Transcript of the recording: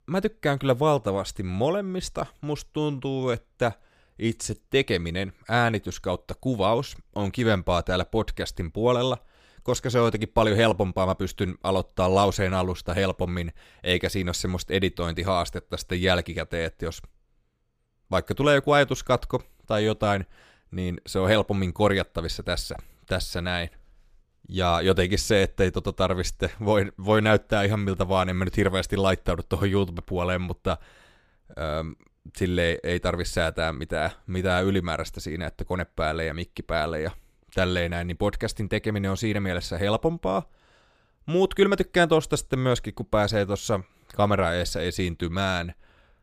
mä tykkään kyllä valtavasti molemmista. Musta tuntuu, että itse tekeminen, äänitys kuvaus, on kivempaa täällä podcastin puolella, koska se on jotenkin paljon helpompaa, mä pystyn aloittamaan lauseen alusta helpommin, eikä siinä ole semmoista editointihaastetta sitten jälkikäteen, että jos vaikka tulee joku ajatuskatko tai jotain, niin se on helpommin korjattavissa tässä, tässä näin. Ja jotenkin se, että ei tota tarviste voi, voi, näyttää ihan miltä vaan, en mä nyt hirveästi laittaudu tuohon YouTube-puoleen, mutta... Öö, Sille ei tarvitse säätää mitään, mitään ylimääräistä siinä, että kone päälle ja mikki päälle ja tälleen näin, niin podcastin tekeminen on siinä mielessä helpompaa. Muut kyllä mä tykkään tosta sitten myöskin, kun pääsee tuossa kameraa edessä esiintymään.